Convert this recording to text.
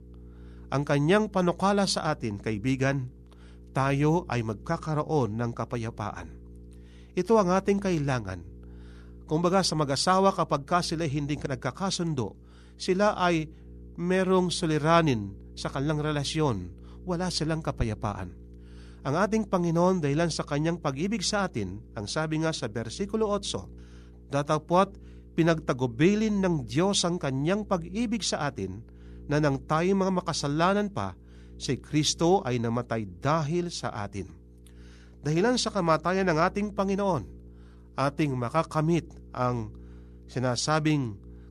kanyang panukala sa atin, kaibigan, tayo ay magkakaroon ng kapayapaan. Ito ang ating kailangan. Kung baga sa mag-asawa kapag ka sila hindi nagkakasundo, sila ay merong suliranin sa kanilang relasyon. Wala silang kapayapaan. Ang ating Panginoon dahilan sa kanyang pag-ibig sa atin, ang sabi nga sa versikulo 8, datapot, pinagtagubilin ng Diyos ang kanyang pag-ibig sa atin na nang tayong mga makasalanan pa, si Kristo ay namatay dahil sa atin dahilan sa kamatayan ng ating Panginoon, ating makakamit ang sinasabing